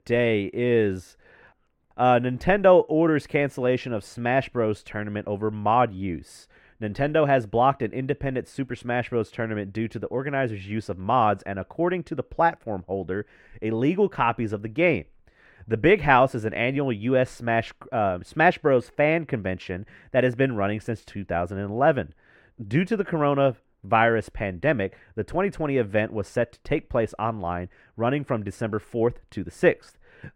day is uh, Nintendo orders cancellation of Smash Bros tournament over mod use. Nintendo has blocked an independent Super Smash Bros. tournament due to the organizers' use of mods and, according to the platform holder, illegal copies of the game. The Big House is an annual U.S. Smash, uh, Smash Bros. fan convention that has been running since 2011. Due to the coronavirus pandemic, the 2020 event was set to take place online, running from December 4th to the 6th.